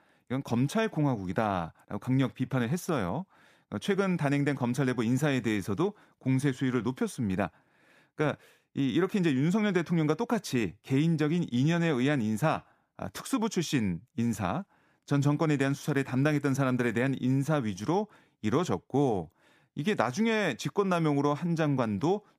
이건 검찰공화국이다 강력 비판을 했어요. 최근 단행된 검찰 내부 인사에 대해서도 공세 수위를 높였습니다. 그러니까 이렇게 이제 윤석열 대통령과 똑같이 개인적인 인연에 의한 인사, 특수부 출신 인사, 전 정권에 대한 수사를 담당했던 사람들에 대한 인사 위주로 이루어졌고, 이게 나중에 직권 남용으로 한 장관도